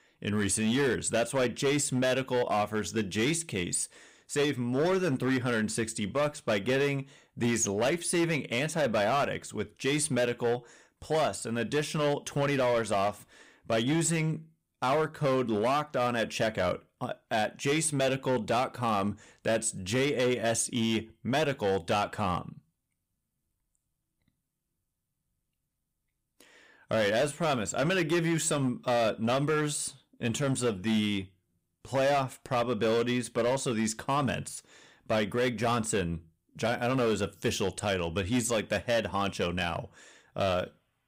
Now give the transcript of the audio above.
in recent years. That's why Jace Medical offers the Jace case save more than 360 bucks by getting these life-saving antibiotics with Jace Medical plus an additional $20 off by using our code locked on at checkout at jacemedical.com that's j a s e medical.com all right as promised i'm going to give you some uh, numbers in terms of the playoff probabilities but also these comments by Greg Johnson I don't know his official title, but he's like the head honcho now uh,